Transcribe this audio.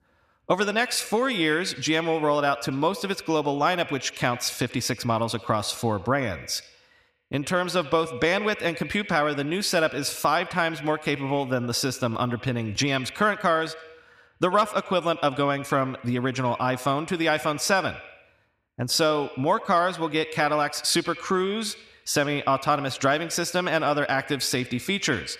over the next 4 years GM will roll it out to most of its global lineup which counts 56 models across four brands in terms of both bandwidth and compute power the new setup is 5 times more capable than the system underpinning GM's current cars the rough equivalent of going from the original iPhone to the iPhone 7. And so, more cars will get Cadillac's Super Cruise semi autonomous driving system and other active safety features.